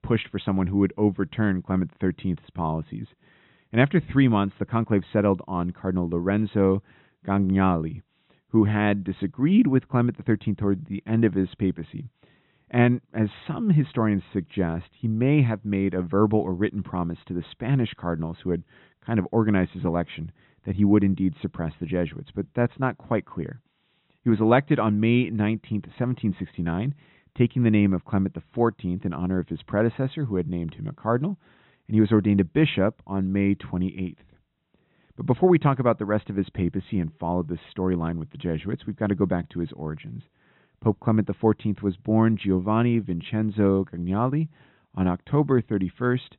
pushed for someone who would overturn Clement XIII's policies. And after three months, the conclave settled on Cardinal Lorenzo Gagnali, who had disagreed with Clement XIII toward the end of his papacy, and as some historians suggest, he may have made a verbal or written promise to the Spanish cardinals who had kind of organized his election that he would indeed suppress the Jesuits, but that's not quite clear. He was elected on May nineteenth, seventeen sixty-nine, taking the name of Clement XIV in honor of his predecessor who had named him a cardinal, and he was ordained a bishop on May twenty-eighth. But before we talk about the rest of his papacy and follow this storyline with the Jesuits, we've got to go back to his origins. Pope Clement XIV was born Giovanni Vincenzo Gagnali on October 31st,